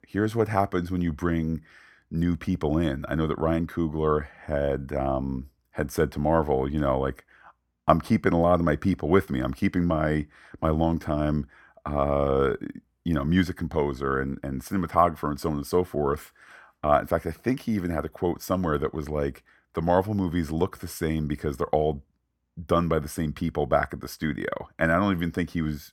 here's what happens when you bring new people in. I know that Ryan Coogler had um, had said to Marvel, you know, like, I'm keeping a lot of my people with me. I'm keeping my my longtime, uh, you know, music composer and and cinematographer and so on and so forth. Uh, in fact, I think he even had a quote somewhere that was like. The Marvel movies look the same because they're all done by the same people back at the studio, and I don't even think he was